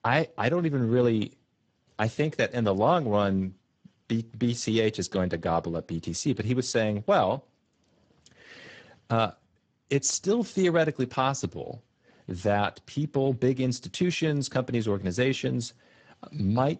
I I don't even really I think that in the long run B- BCH is going to gobble up BTC. But he was saying, well, uh, it's still theoretically possible that people, big institutions, companies, organizations uh,